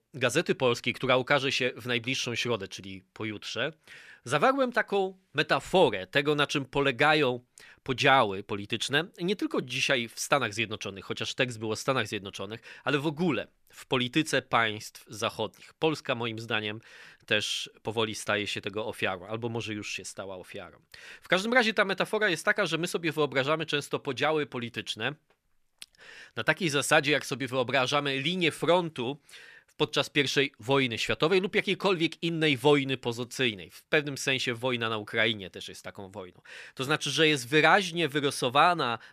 Gazety Polskiej, która ukaże się w najbliższą środę, czyli pojutrze, zawarłem taką metaforę tego, na czym polegają podziały polityczne, nie tylko dzisiaj w Stanach Zjednoczonych, chociaż tekst był o Stanach Zjednoczonych, ale w ogóle w polityce państw zachodnich. Polska, moim zdaniem, też powoli staje się tego ofiarą, albo może już się stała ofiarą. W każdym razie ta metafora jest taka, że my sobie wyobrażamy często podziały polityczne na takiej zasadzie, jak sobie wyobrażamy linię frontu. Podczas I wojny światowej lub jakiejkolwiek innej wojny pozycyjnej. W pewnym sensie wojna na Ukrainie też jest taką wojną. To znaczy, że jest wyraźnie wyrosowana